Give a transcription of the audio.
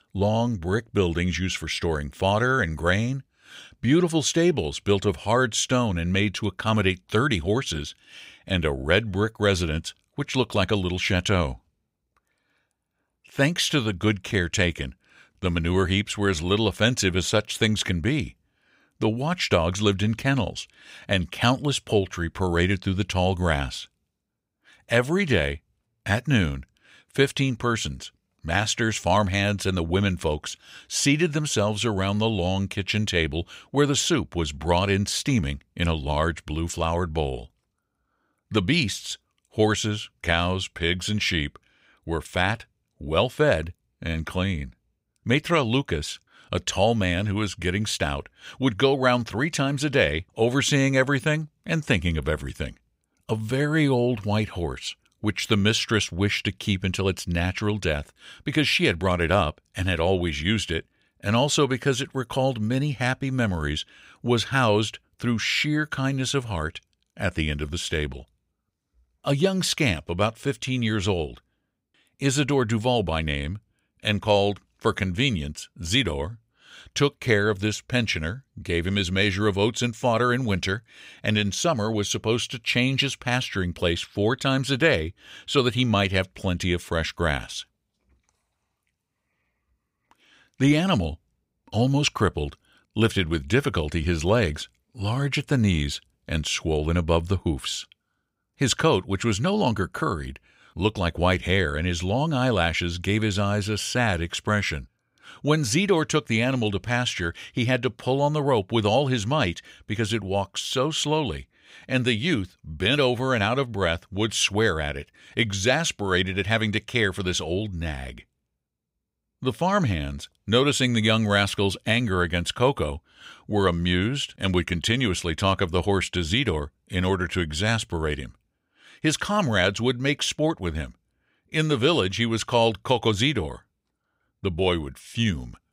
long brick buildings used for storing fodder and grain, beautiful stables built of hard stone and made to accommodate thirty horses, and a red brick residence, which looked like a little chateau. Thanks to the good care taken, the manure heaps were as little offensive as such things can be. The watchdogs lived in kennels, and countless poultry paraded through the tall grass. Every day, at noon, fifteen persons, masters, farmhands, and the women folks, seated themselves around the long kitchen table where the soup was brought in steaming in a large blue flowered bowl. The beasts, horses, cows, pigs, and sheep, were fat, well fed, and clean. Maitre Lucas, a tall man who was getting stout would go round three times a day overseeing everything and thinking of everything a very old white horse which the mistress wished to keep until its natural death because she had brought it up and had always used it and also because it recalled many happy memories was housed through sheer kindness of heart at the end of the stable. a young scamp about fifteen years old isidore duval by name and called. For convenience, Zidor took care of this pensioner, gave him his measure of oats and fodder in winter, and in summer was supposed to change his pasturing place four times a day so that he might have plenty of fresh grass. The animal, almost crippled, lifted with difficulty his legs, large at the knees and swollen above the hoofs. His coat, which was no longer curried, looked like white hair and his long eyelashes gave his eyes a sad expression. When Zidor took the animal to pasture, he had to pull on the rope with all his might because it walked so slowly, and the youth, bent over and out of breath, would swear at it, exasperated at having to care for this old nag. The farm hands, noticing the young rascal's anger against Coco, were amused and would continuously talk of the horse to Zidor in order to exasperate him. His comrades would make sport with him. In the village he was called Cocozidor. The boy would fume,